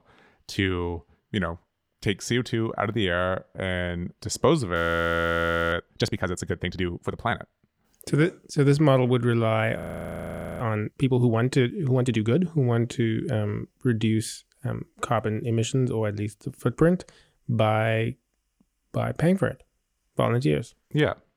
to you know take co2 out of the air and dispose of it just because it's a good thing to do for the planet so the, so this model would rely on people who want to who want to do good who want to um, reduce um, carbon emissions or at least the footprint by by paying for it yeah.